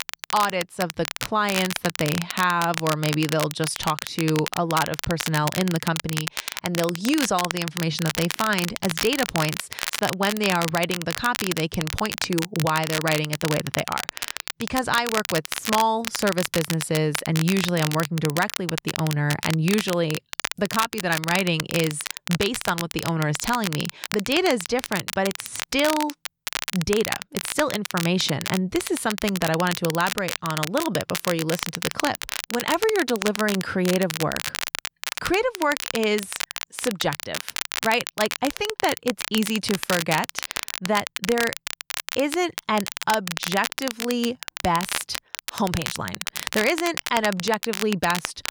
audits of the clients that they have or maybe they'll just talk to a lot of personnel in the company and they'll use all of the information that they find as data points so that when they are writing the copy they can point to why they're writing it the way that they are because i work with small service businesses and usually i'm working directly with the owner and usually the copy that i'm writing is based on what the owner is telling me the data is different but it's still Data, it's still information. And this is something that I wanted to elaborate on a little bit before you listen to the clip. Whenever you're delivering creative work, creative work is subjective, right? Like, I think that it's easy to forget that there isn't an objectively best homepage line, there isn't an objectively best